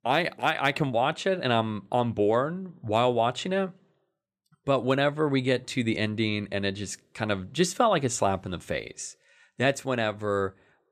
I, I, I can watch it and I'm on board while watching it. But whenever we get to the ending and it just kind of just felt like a slap in the face, that's whenever